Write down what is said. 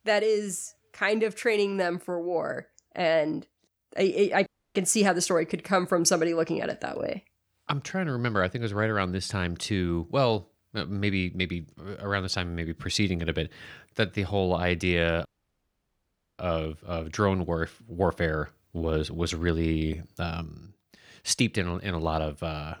that is kind of training them for war and I, I, I can see how the story could come from somebody looking at it that way I'm trying to remember. I think it was right around this time too. Well, maybe, maybe around this time, maybe preceding it a bit, that the whole idea of of drone warf, warfare was was really um, steeped in in a lot of uh, uh,